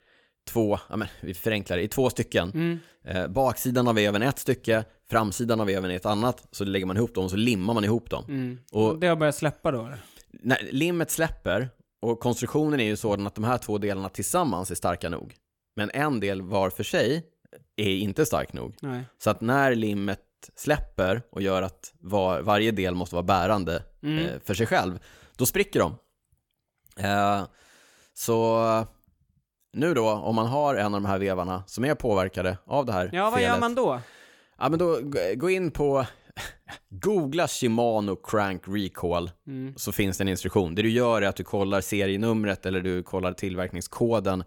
två, ja men, vi förenklar det, i två stycken. Mm. Baksidan av V-ven är ett stycke, framsidan av V-ven är ett annat. Så lägger man ihop dem och så limmar man ihop dem. Mm. Och, och det har börjat släppa då? Nej, limmet släpper. Och konstruktionen är ju sådan att de här två delarna tillsammans är starka nog. Men en del var för sig är inte stark nog. Nej. Så att när limmet släpper och gör att var, varje del måste vara bärande mm. eh, för sig själv, då spricker de. Eh, så nu då, om man har en av de här vevarna som är påverkade av det här Ja, vad felet, gör man då? Ja, men då g- gå in på... Googla Shimano Crank Recall, mm. så finns det en instruktion. Det du gör är att du kollar serienumret eller du kollar tillverkningskoden